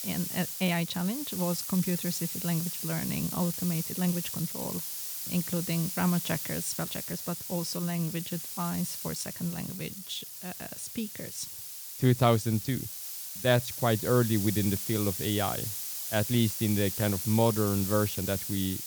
in, uh, AI challenge was computer assisted language learning, automated language control, including grammar checkers, spell checkers, but also language advice for second language uh, speakers. Two thousand two. That's quite early within the field of AI, at least in the kind of modern version that we